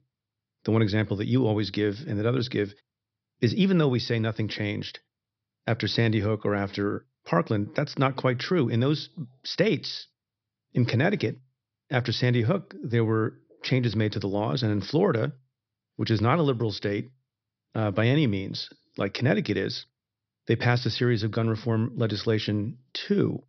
The one example that you always give and that others give is even though we say nothing changed after Sandy Hook or after Parkland, that's not quite true. In those states, in Connecticut, after Sandy Hook, there were changes made to the laws. And in Florida, which is not a liberal state uh, by any means, like Connecticut is, they passed a series of gun reform legislation too.